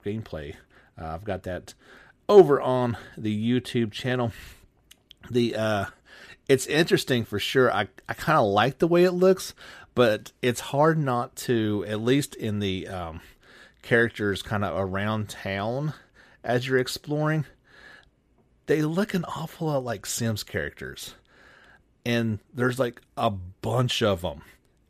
gameplay? Uh, I've got that over on the YouTube channel. The uh it's interesting for sure. I I kind of like the way it looks. But it's hard not to, at least in the um, characters kind of around town as you're exploring. They look an awful lot like Sims characters. And there's like a bunch of them